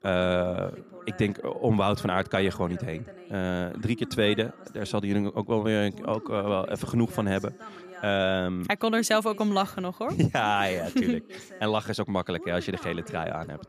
Uh, ik denk omwoud van aard kan je gewoon niet heen. Uh, drie keer tweede. Daar zal hij ook, wel, ook uh, wel even genoeg van hebben. Um, hij kon er zelf ook om lachen nog hoor. Ja, ja, tuurlijk. En lachen is ook makkelijk hè, als je de gele traai aan hebt.